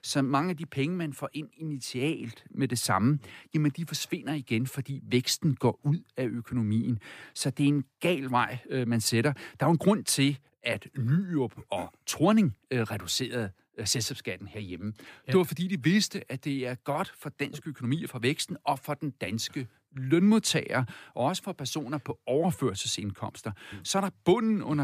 så mange af de penge, man får ind initialt med det samme, jamen de forsvinder igen, fordi væksten går ud af økonomien. Så det er en gal vej, man sætter. Der er en grund til, at nyop og trådning reduceret af selskabsskatten herhjemme. Det var, fordi de vidste, at det er godt for dansk økonomi og for væksten og for den danske lønmodtagere, og også for personer på overførselsindkomster. Så er der bunden